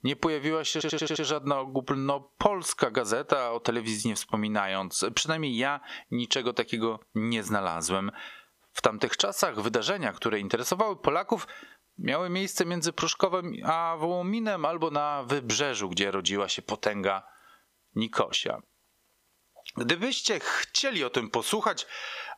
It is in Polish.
nie pojawiła się żadna ogólnopolska gazeta o telewizji nie wspominając. Przynajmniej ja niczego takiego nie znalazłem. W tamtych czasach wydarzenia, które interesowały Polaków, miały miejsce między Pruszkowem a Wołominem albo na wybrzeżu, gdzie rodziła się potęga Nikosia. Gdybyście chcieli o tym posłuchać.